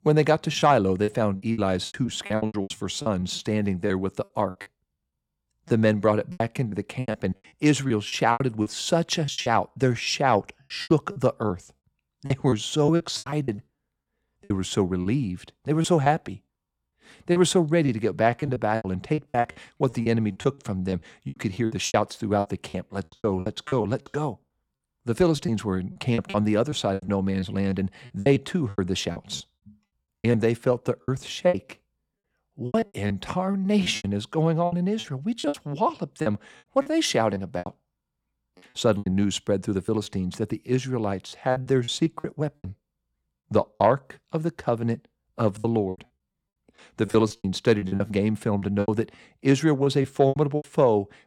When they got to Shiloh, they found Eli's two scoundrels for sons standing there with the Ark. The men brought it back into the camp, and Israel shouted with such a shout, their shout shook the earth. They were so excited. They were so relieved. They were so happy. They were so ready to get back into battle and take back what the enemy took from them. You could hear the shouts throughout the camp let's go, let's go, let's go. The Philistines were encamped on the other side of No Man's Land, and they too heard the shouts, and they felt the earth shake. What in tarnation is going on in Israel? We just wallop them. What are they shouting about? Suddenly news spread through the Philistines that the Israelites had their secret weapon, the Ark of the Covenant of the Lord. The Philistines studied enough game film to know that Israel was a formidable foe